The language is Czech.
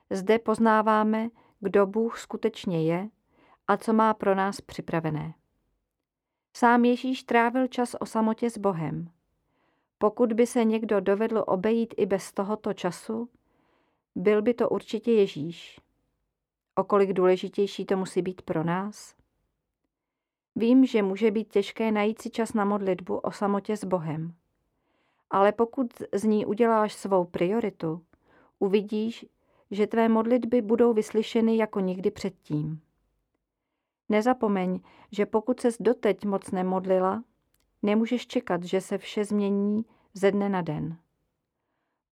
Zde poznáváme, kdo Bůh skutečně je a co má pro nás připravené. Sám Ježíš trávil čas o samotě s Bohem. Pokud by se někdo dovedl obejít i bez tohoto času, byl by to určitě Ježíš. Okolik důležitější to musí být pro nás? Vím, že může být těžké najít si čas na modlitbu o samotě s Bohem, ale pokud z ní uděláš svou prioritu, uvidíš, že tvé modlitby budou vyslyšeny jako nikdy předtím. Nezapomeň, že pokud se doteď moc nemodlila, nemůžeš čekat, že se vše změní ze dne na den.